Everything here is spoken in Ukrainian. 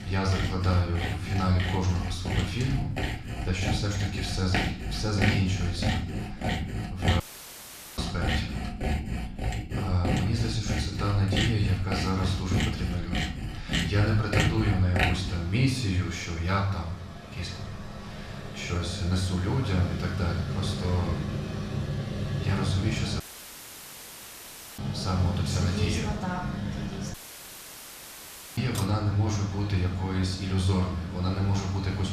я закладаю в фіналі кожного свого фільму, те, що все ж таки все, закі... все закінчується в аспекті. Мені здається, що це та надія, яка зараз дуже потрібна людям. Я не претендую на якусь там місію, що я там якісь там щось несу людям і так далі. Просто я розумію, що це Саме ця надія. Дійсно так. Це дійсно надія вона не може бути якоюсь ілюзорною, вона не може бути